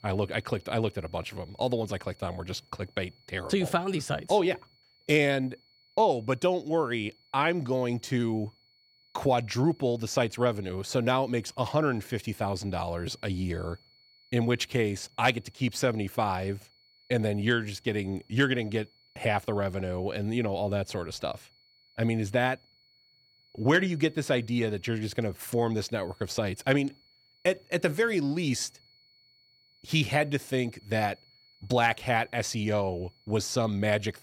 I look I clicked I looked at a bunch of them. All the ones I clicked on were just clickbait terrible. So you found these sites? Oh yeah. And oh, but don't worry, I'm going to quadruple the site's revenue so now it makes $150000 a year in which case i get to keep 75 and then you're just getting you're gonna get half the revenue and you know all that sort of stuff i mean is that where do you get this idea that you're just gonna form this network of sites i mean at, at the very least he had to think that Black hat SEO was some magic